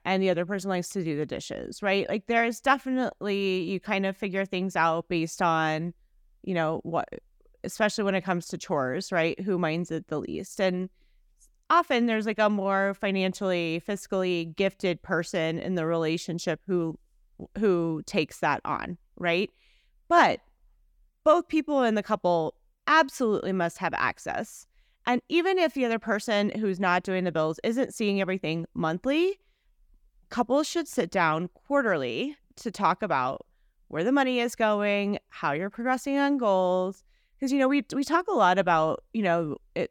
and the other person likes to do the dishes, right like there is definitely you kind of figure things out based on you know what especially when it comes to chores, right who minds it the least and often there's like a more financially fiscally gifted person in the relationship who who takes that on right but both people in the couple absolutely must have access and even if the other person who's not doing the bills isn't seeing everything monthly couples should sit down quarterly to talk about where the money is going how you're progressing on goals because you know we we talk a lot about you know it